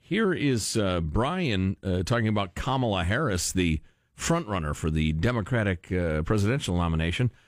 here is uh, brian uh, talking about kamala harris the frontrunner for the democratic uh, presidential nomination